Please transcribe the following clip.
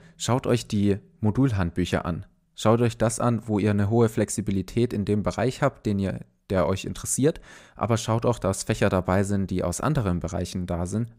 Schaut euch die Modulhandbücher an. Schaut euch das an, wo ihr eine hohe Flexibilität in dem Bereich habt, den ihr, der euch interessiert. Aber schaut auch, dass Fächer dabei sind, die aus anderen Bereichen da sind,